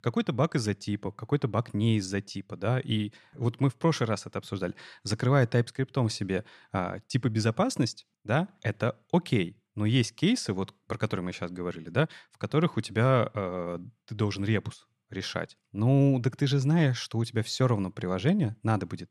Какой-то баг из-за типа, какой-то баг не из-за типа, да. И вот мы в прошлый раз это обсуждали. Закрывая TypeScript себе, типа безопасность, да, это окей. Но есть кейсы, вот про которые мы сейчас говорили, да, в которых у тебя, э, ты должен репус решать. Ну, так ты же знаешь, что у тебя все равно приложение, надо будет